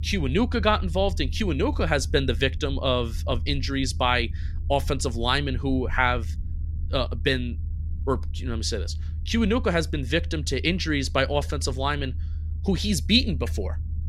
kiwinnuka got involved and kiwinnuka has been the victim of of injuries by offensive linemen who have uh, been or you know, let me say this. Qanuka has been victim to injuries by offensive linemen who he's beaten before.